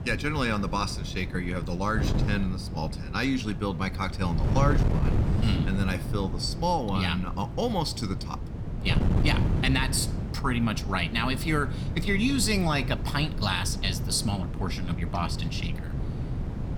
Yeah, generally on the Boston shaker, you have the large tin and the small tin. I usually build my cocktail in the large one, mm. and then I fill the small one yeah. almost to the top. Yeah, yeah, and that's pretty much right. Now, if you're if you're using like a pint glass as the smaller portion of your Boston shaker,